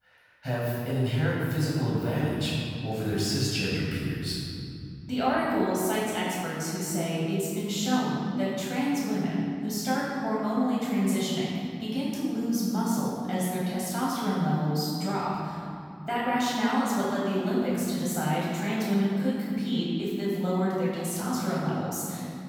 have an inherent physical advantage over their cisgender peers. The article cites experts who say it's been shown that trans women who start hormonally transitioning begin to lose muscle as their testosterone levels drop. That rationale is what led the Olympics to decide trans women could compete if they've lowered their testosterone levels.